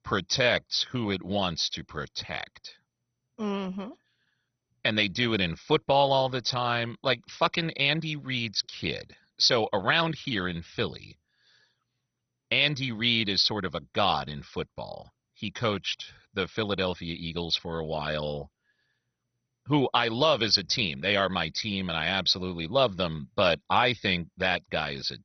protects who it wants to protect mm-hmm. and they do it in football all the time like fucking andy reid's kid so around here in philly andy reid is sort of a god in football he coached the Philadelphia Eagles for a while, who I love as a team. They are my team and I absolutely love them, but I think that guy is a